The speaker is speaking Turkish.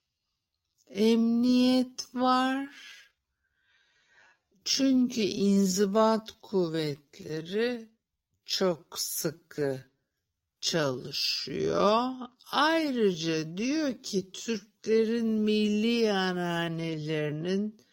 emniyet var. Çünkü inzibat kuvvetleri çok sıkı çalışıyor. Ayrıca diyor ki Türklerin milli ananelerinin